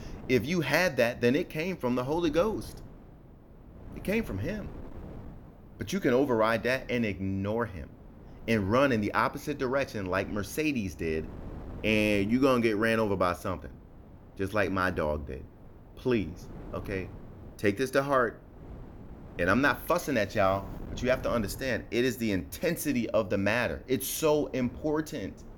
If you had that, then it came from the Holy Ghost. It came from him. But you can override that and ignore him and run in the opposite direction like Mercedes did. And you're going to get ran over by something, just like my dog did. Please, okay? Take this to heart. And I'm not fussing at y'all, but you have to understand it is the intensity of the matter. It's so important,